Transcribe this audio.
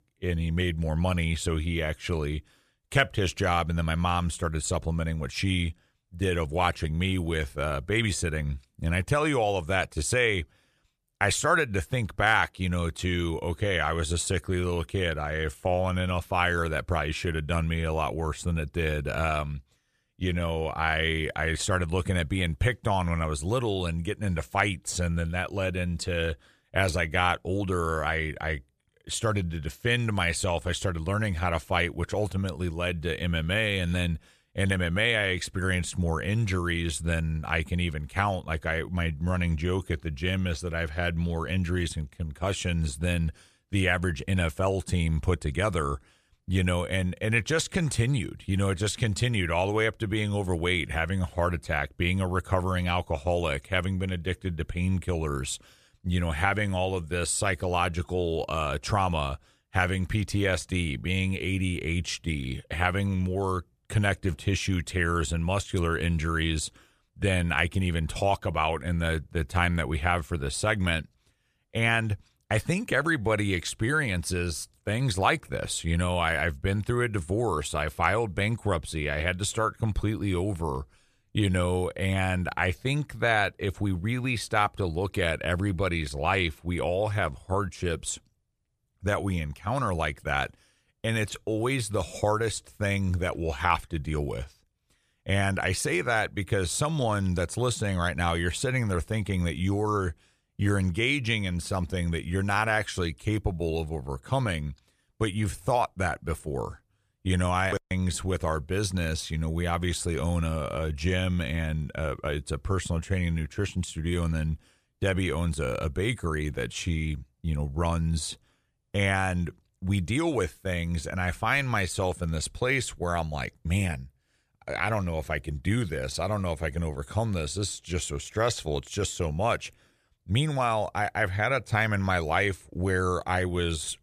and he made more money, so he actually kept his job and then my mom started supplementing what she did of watching me with uh, babysitting. And I tell you all of that to say, I started to think back, you know, to okay, I was a sickly little kid. I have fallen in a fire that probably should have done me a lot worse than it did. Um, you know, I I started looking at being picked on when I was little and getting into fights, and then that led into as I got older, I I started to defend myself. I started learning how to fight, which ultimately led to MMA, and then. In MMA, I experienced more injuries than I can even count. Like I, my running joke at the gym is that I've had more injuries and concussions than the average NFL team put together. You know, and and it just continued. You know, it just continued all the way up to being overweight, having a heart attack, being a recovering alcoholic, having been addicted to painkillers. You know, having all of this psychological uh, trauma, having PTSD, being ADHD, having more connective tissue tears and muscular injuries than I can even talk about in the the time that we have for this segment. And I think everybody experiences things like this. you know, I, I've been through a divorce, I filed bankruptcy, I had to start completely over, you know, And I think that if we really stop to look at everybody's life, we all have hardships that we encounter like that and it's always the hardest thing that we'll have to deal with and i say that because someone that's listening right now you're sitting there thinking that you're you're engaging in something that you're not actually capable of overcoming but you've thought that before you know i things with our business you know we obviously own a, a gym and a, a, it's a personal training and nutrition studio and then debbie owns a, a bakery that she you know runs and we deal with things, and I find myself in this place where I'm like, Man, I don't know if I can do this. I don't know if I can overcome this. This is just so stressful. It's just so much. Meanwhile, I, I've had a time in my life where I was